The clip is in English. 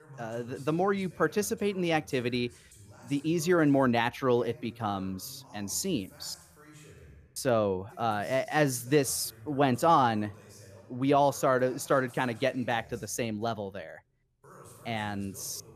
uh, the, the more you participate in the activity, the easier and more natural it becomes and seems. So uh, a- as this went on, we all started started kind of getting back to the same level there. And